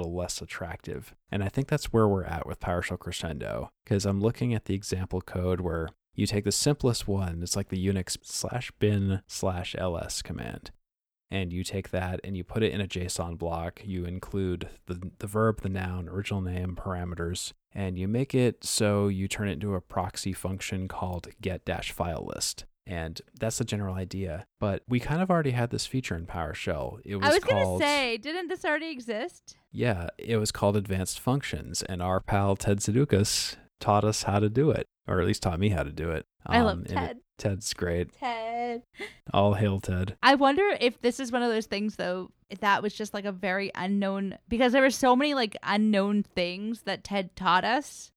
less attractive. And I think that's where we're at with PowerShell Crescendo, because I'm looking at the example code where you take the simplest one, it's like the Unix slash bin slash ls command. And you take that and you put it in a JSON block. You include the the verb, the noun, original name, parameters, and you make it so you turn it into a proxy function called get-file-list. And that's the general idea. But we kind of already had this feature in PowerShell. It was I was going to say, didn't this already exist? Yeah, it was called advanced functions. And our pal, Ted Sadukas, taught us how to do it, or at least taught me how to do it. I um, love Ted. It, Ted's great. Ted, all hail Ted. I wonder if this is one of those things, though, if that was just like a very unknown because there were so many like unknown things that Ted taught us.